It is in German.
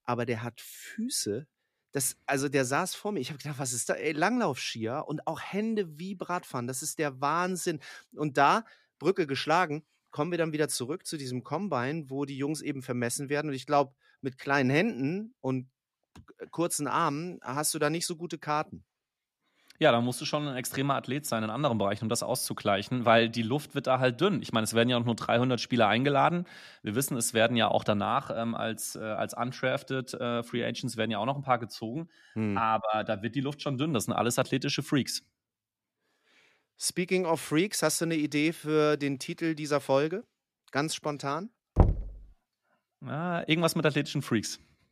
Aber der hat Füße. Das, also der saß vor mir. Ich habe gedacht, was ist da? Langlaufschier und auch Hände wie Bratpfannen. Das ist der Wahnsinn. Und da, Brücke geschlagen, kommen wir dann wieder zurück zu diesem Combine, wo die Jungs eben vermessen werden. Und ich glaube, mit kleinen Händen und kurzen Armen hast du da nicht so gute Karten. Ja, da musst du schon ein extremer Athlet sein in anderen Bereichen, um das auszugleichen, weil die Luft wird da halt dünn. Ich meine, es werden ja auch nur 300 Spieler eingeladen. Wir wissen, es werden ja auch danach ähm, als, äh, als Untrafted äh, Free Agents werden ja auch noch ein paar gezogen, hm. aber da wird die Luft schon dünn. Das sind alles athletische Freaks. Speaking of Freaks, hast du eine Idee für den Titel dieser Folge? Ganz spontan? Na, irgendwas mit athletischen Freaks.